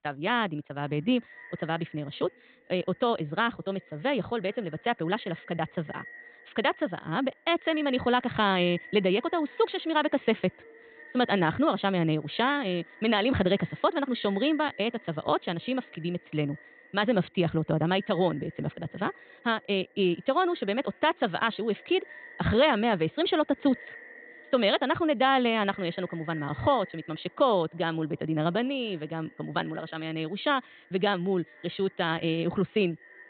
יד, אם היא צבאה בעדים, או צבאה בפני רשות, uh, אותו אזרח, אותו מצווה, יכול בעצם לבצע פעולה של הפקדת צוואה. הפקדת צוואה, בעצם, אם אני יכולה ככה uh, לדייק אותה, הוא סוג של שמירה בכספת. זאת אומרת, אנחנו, הרשם מהנהנה ירושה, מנהלים חדרי כספות, ואנחנו שומרים בה את הצוואות שאנשים מפקידים אצלנו. מה זה מבטיח לאותו אדם? מה היתרון בעצם בהפקדת צבא? היתרון הוא שבאמת אותה צוואה שהוא הפקיד, אחרי המאה ועשרים שלו תצוץ. זאת אומרת, אנחנו נדע עליה, אנחנו, יש לנו כמובן מערכות שמתממשקות גם מול בית הדין הרבני וגם כמובן מול הרשם הענייני ירושה וגם מול רשות האוכלוסין